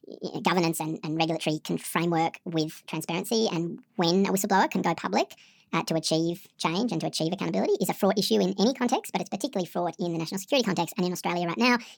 governance and and regulatory can framework with transparency and when a whistleblower can go public uh, to achieve Change and to achieve accountability is a fraught issue in any context, but it's particularly fraught in the national security context. And in Australia right now,